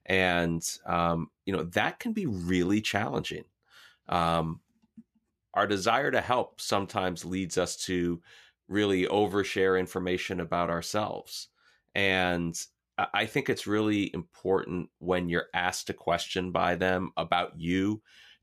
and um, you know that can be really challenging. Um, our desire to help sometimes leads us to really overshare information about ourselves, and I think it's really important when you're asked a question by them about you.